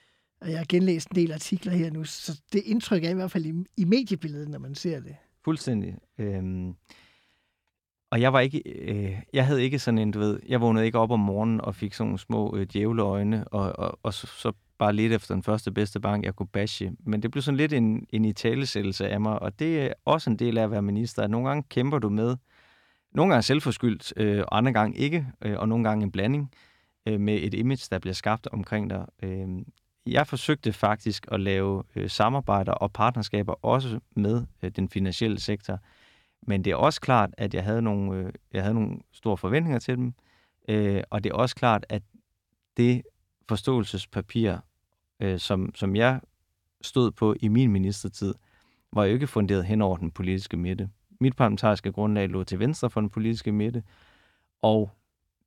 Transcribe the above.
og jeg har genlæst en del artikler her nu, så det indtryk er i hvert fald i, i mediebilledet, når man ser det. Fuldstændig. Øhm. Og jeg var ikke øh, jeg havde ikke sådan en, du ved, jeg vågnede ikke op om morgenen, og fik sådan nogle små øh, djævleøjne, og, og, og så, så bare lidt efter den første bedste bank, jeg kunne bashe. Men det blev sådan lidt en, en italesættelse af mig, og det er også en del af at være minister, at nogle gange kæmper du med, nogle gange selvforskyldt, øh, og andre gange ikke, øh, og nogle gange en blanding, øh, med et image, der bliver skabt omkring dig, øh, jeg forsøgte faktisk at lave øh, samarbejder og partnerskaber også med øh, den finansielle sektor, men det er også klart, at jeg havde nogle, øh, jeg havde nogle store forventninger til dem, øh, og det er også klart, at det forståelsespapir, øh, som, som jeg stod på i min ministertid, var ikke funderet hen over den politiske midte. Mit parlamentariske grundlag lå til venstre for den politiske midte, og